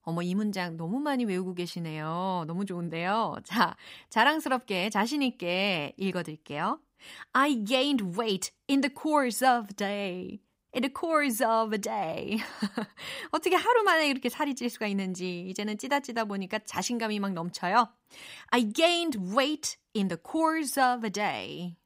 어머, 이 문장 너무 많이 외우고 계시네요. 너무 좋은데요. 자, 자랑스럽게 자신 있게 읽어 드릴게요. I gained weight in the course of, day. In the course of a day 어떻게 하루 만에 이렇게 살이 찔 수가 있는지 이제는 찌다 찌다 보니까 자신감이 막 넘쳐요 I gained weight in the course of a day